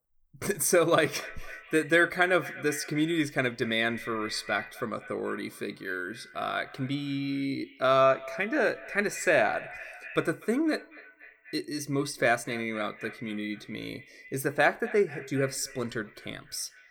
so, like, they're kind of this community's kind of demand for respect from authority figures uh, can be kind of kind of sad. But the thing that is most fascinating about the community to me is the fact that they do have splintered camps,